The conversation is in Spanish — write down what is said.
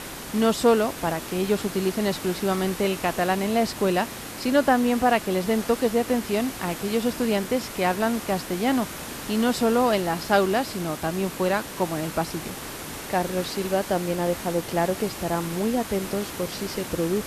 no solo para que ellos utilicen exclusivamente el catalán en la escuela, sino también para que les den toques de atención a aquellos estudiantes que hablan castellano, y no solo en las aulas, sino también fuera, como en el pasillo. Carlos Silva también ha dejado claro que estará muy atentos por si se